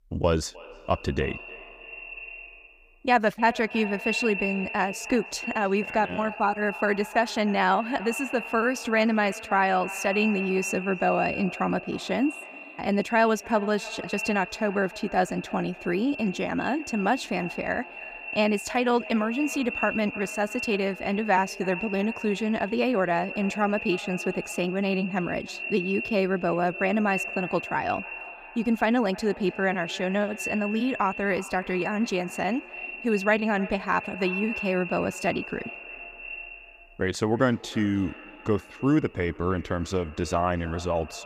was up to date yeah, but patrick, you've officially been uh, scooped. Uh, we've I got know. more fodder for discussion now. this is the first randomized trial studying the use of reboa in trauma patients. and the trial was published just in october of 2023 in jama to much fanfare and is titled emergency department resuscitative endovascular balloon occlusion of the aorta in trauma patients with exsanguinating hemorrhage, the uk reboa randomized clinical trial. you can find a link to the paper in our show notes. and the lead author is dr. jan jansen who is writing on behalf of the uk reboa study group right so we're going to go through the paper in terms of design and results